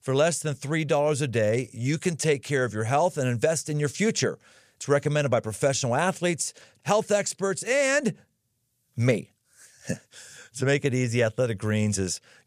For less than $3 a day, you can take care of your health and invest in your future. It's recommended by professional athletes, health experts, and me. to make it easy, Athletic Greens is